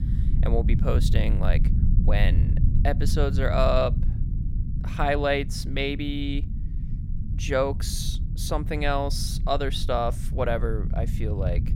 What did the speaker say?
And we'll be posting like when episodes are up, highlights, maybe. Jokes, something else, other stuff, whatever I feel like.